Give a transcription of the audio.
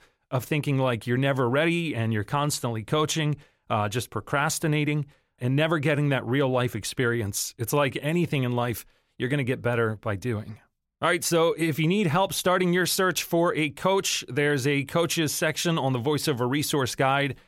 of thinking like you're never ready and you're constantly coaching, uh, just procrastinating and never getting that real life experience. It's like anything in life you're going to get better by doing all right so if you need help starting your search for a coach there's a coaches section on the voiceover resource guide